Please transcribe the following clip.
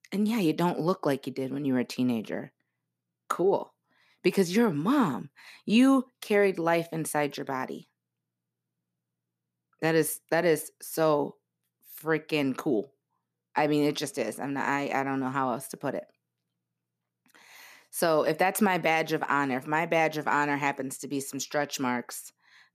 And yeah, you don't look like you did when you were a teenager. Cool. Because you're a mom, you carried life inside your body. That is that is so freaking cool. I mean, it just is. I'm not I, I don't know how else to put it. So if that's my badge of honor, if my badge of honor happens to be some stretch marks,